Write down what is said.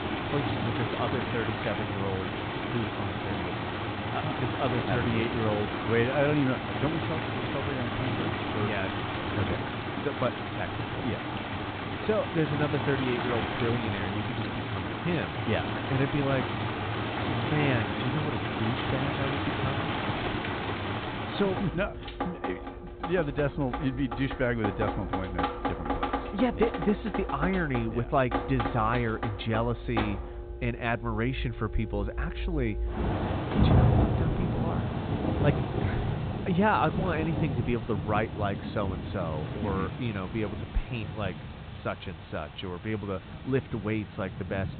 places with this other 37 year old who's oh, I'm 38 now. Uh, oh. This other thirty-eight-year-old. You know, wait, I don't even. Know. Don't we celebrate? Do we celebrate on the twenty-first? Yeah, I think so. Okay, so but technically, yeah. Te- so there's another thirty-eight-year-old billionaire. You could just become him. Yeah, and it'd be like, man, do you know what a douchebag I would become? so no, yeah. The decimal, you'd be a douchebag with a decimal point in a different place. Yeah, yeah. Th- this is the irony with yeah. like desire and jealousy and admiration for people is actually. Do you know how fucked up people are? Like, yeah, I'd want anything to be able to write like so and so, or mm-hmm. you know, be able to paint like such and such, or be able to lift weights like the best,